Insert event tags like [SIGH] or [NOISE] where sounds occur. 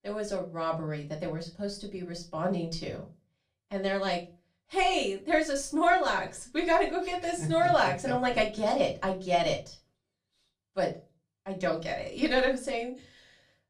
was a robbery that they were supposed to be responding to. And they're like, hey, there's a Snorlax. We got to go get this Snorlax. [LAUGHS] and I'm like, I get it. I get it. But I don't get it. You know what I'm saying?